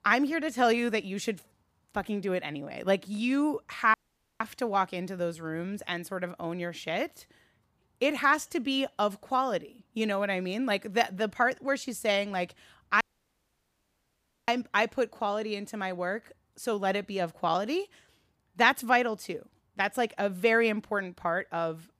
i'm here to tell you that you should fucking do it anyway like you have to walk into those rooms and sort of own your shit it has to be of quality you know what i mean like the the part where she's saying like i'm i put quality into my work So let it be of quality. That's vital too. That's like a very important part of